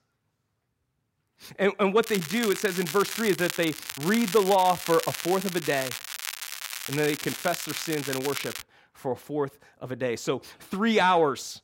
And, and what they do, it says in verse 3, is that they read the law for a fourth of a day and then they confess their sins and worship for a fourth of a day. So, three hours.